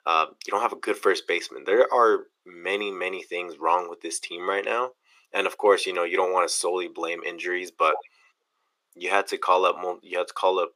Uh, you don't have a good first baseman. There are many, many things wrong with this team right now. And of course, you know you don't want to solely blame injuries, but you had to call up you had to call up